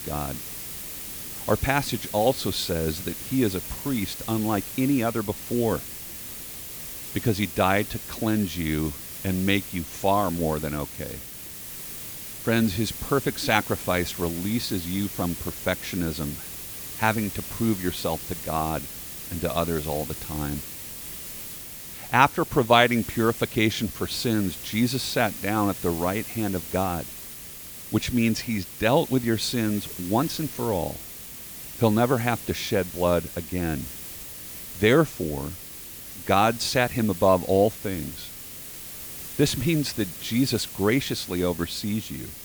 God. Our passage also says that he is a priest unlike any other before because he died to cleanse you and make you far more than okay. Friends, his perfect sacrifice releases you from perfectionism, having to prove yourself to God and to others all the time. After providing purification for sins, Jesus sat down at the right hand of God, which means he's dealt with your sins once and for all. He'll never have to shed blood again. Therefore, God set him above all things. This means that Jesus graciously oversees you.